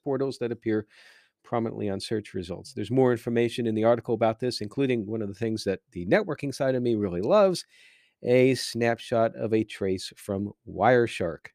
portals that appear prominently on search results. There's more information in the article about this, including one of the things that the networking side of me really loves a snapshot of a trace from Wireshark.